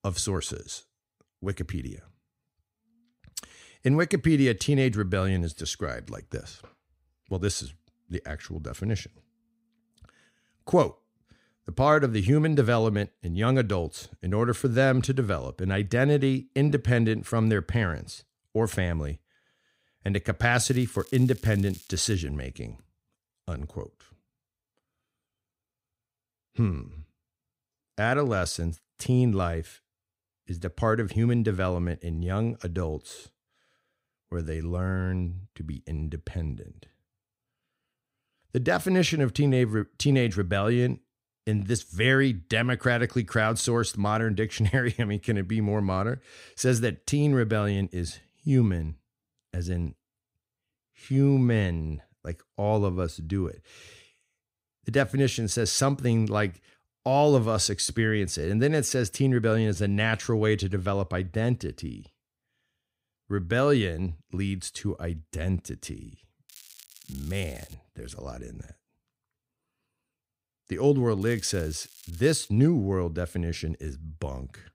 of sources, Wikipedia. In Wikipedia, teenage rebellion is described like this. Well, this is the actual definition. Quote: "The part of the human development in young adults in order for them to develop an identity independent from their parents or family and a capacity for independent decision-making." Unquote. Hmm. Adolescence, teen life is the part of human development in young adults where they learn to be independent. The definition of teenage, teenage rebellion in this very democratically crowdsourced modern dictionary, I mean, can it be more modern? Says that teen rebellion is human, as in human, like all of us do it. The definition says something like all of us experience it. And then it says teen rebellion is a natural way to develop identity. Rebellion leads to identity. Man, there's a lot in that. The old world league says this new world definition is bunk.